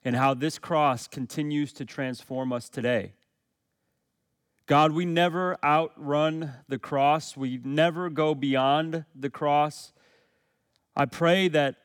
and how this cross continues to transform us today. God, we never outrun the cross, we never go beyond the cross. I pray that